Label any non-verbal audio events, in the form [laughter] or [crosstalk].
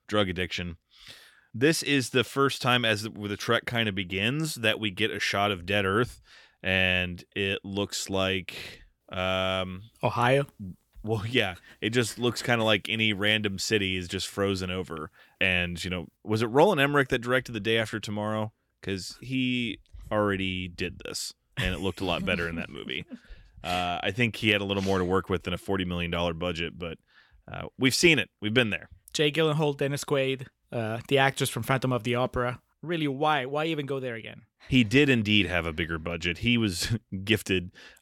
drug addiction this is the first time as the, where the trek kind of begins that we get a shot of Dead Earth, and it looks like um, Ohio. Well, yeah, it just looks kind of like any random city is just frozen over. And, you know, was it Roland Emmerich that directed The Day After Tomorrow? Because he already did this, and it looked a lot [laughs] better in that movie. Uh, I think he had a little more to work with than a $40 million budget, but uh, we've seen it, we've been there. Jay Gillenhold, Dennis Quaid. Uh, the actress from Phantom of the Opera. Really, why, why even go there again? He did indeed have a bigger budget. He was gifted